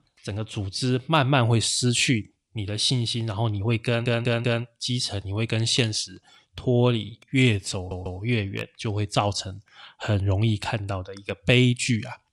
，整个组织慢慢会失去你的信心，然后你会跟基层，你会跟现实脱离，越走越远，就会造成很容易看到的一个悲剧啊